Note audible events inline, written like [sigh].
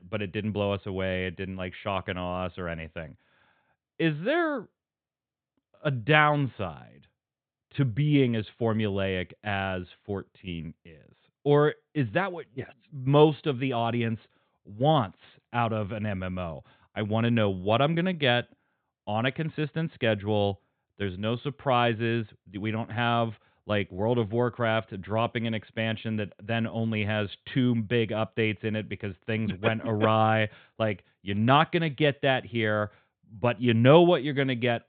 but it didn't blow us away. It didn't like shock and awe us or anything. Is there a downside to being as formulaic as 14 is? Or is that what yes. most of the audience wants out of an MMO? I want to know what I'm going to get on a consistent schedule. There's no surprises. We don't have. Like World of Warcraft dropping an expansion that then only has two big updates in it because things went [laughs] awry. Like, you're not gonna get that here, but you know what you're gonna get